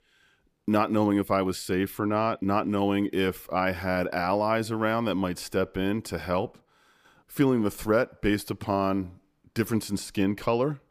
Not knowing if I was safe or not, not knowing if I had allies around that might step in to help, feeling the threat based upon difference in skin color.